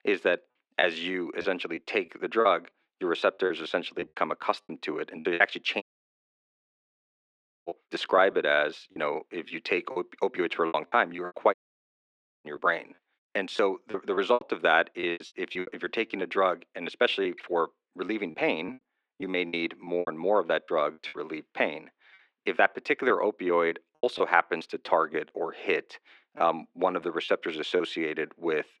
is that as you essentially take the drug, your receptors essentially become accustomed to it. And so it actually changes people describe it as, you know, if you take op- opioids for a long time, you are quite changing your brain. And so the, the result of that is if, you, if you're taking a drug and especially for relieving pain, you may need more and more of that drug to relieve pain. If that particular opioid also happens to target or hit um, one of the receptors associated with